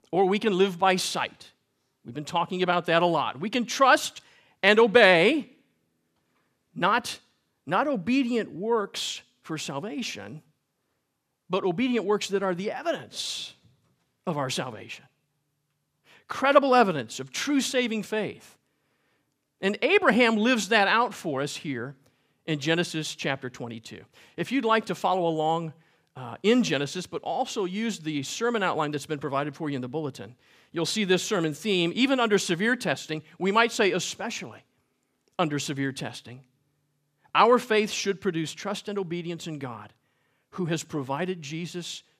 or we can live by sight. We've been talking about that a lot. We can trust and obey, not, not obedient works for salvation, but obedient works that are the evidence of our salvation. Credible evidence of true saving faith. And Abraham lives that out for us here. In Genesis chapter 22. If you'd like to follow along uh, in Genesis, but also use the sermon outline that's been provided for you in the bulletin, you'll see this sermon theme even under severe testing, we might say especially under severe testing, our faith should produce trust and obedience in God, who has provided Jesus,